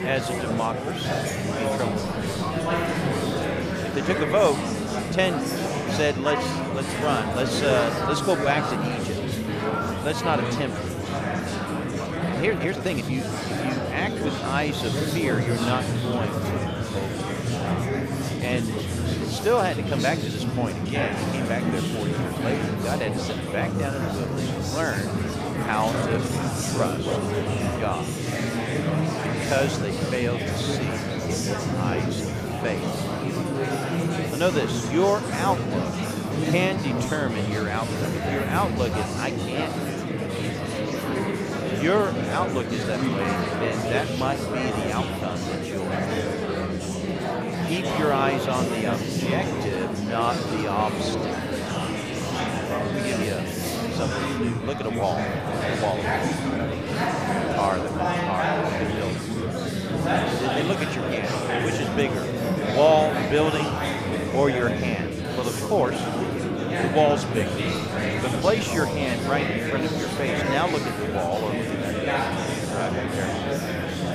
as a democracy. We'd be in trouble if it were. If they took a vote, ten said, "Let's let's run. Let's uh, let's go back to Egypt. L- let's not attempt this." And here's here's the thing: if you if you act with eyes of fear, you're not going to overcome. And they still had to come back to this point again. They came back there 40 years later, but God had to send them back down in the wilderness to learn how to trust God because they failed to see with eyes of faith. Now, know this your outlook can determine your outcome. If your outlook is, I can't do this, if your outlook is that way, then that might be the outcome that you'll have. Keep your eyes on the objective not the obstacles. Let me give you something to do. Look at a wall. Look at a wall around you. Now, if you're in a car that might be hard there, look at a building. And then look at your hand. Which is bigger? The wall, the building, or your hand? Well, of course, the wall's bigger. But place your hand right in front of your face. Now look at the wall or look at that building and if you're driving be careful doing that.